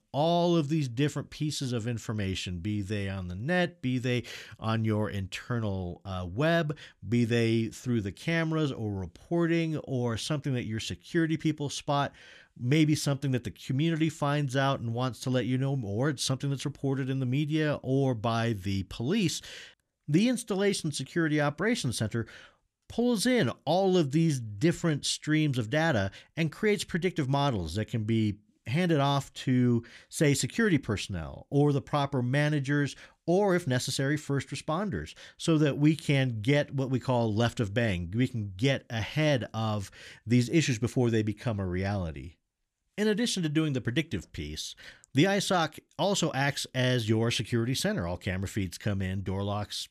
all of these different pieces of information, be they on the net, be they on your internal uh, web, be they through the cameras or reporting or something that your security people spot, maybe something that the community finds out and wants to let you know more. It's something that's reported in the media or by the police. The Installation Security Operations Center. Pulls in all of these different streams of data and creates predictive models that can be handed off to, say, security personnel or the proper managers or, if necessary, first responders so that we can get what we call left of bang. We can get ahead of these issues before they become a reality. In addition to doing the predictive piece, the ISOC also acts as your security center. All camera feeds come in, door locks,